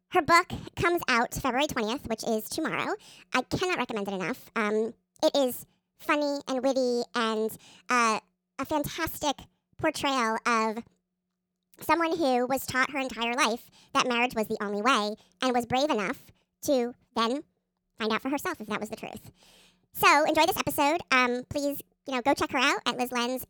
Her book comes out February 20th, which is tomorrow. I cannot recommend it enough. Um, it is funny and witty and uh, a fantastic portrayal of someone who was taught her entire life that marriage was the only way and was brave enough to then find out for herself if that was the truth so enjoy this episode um please you know go check her out at lizlenz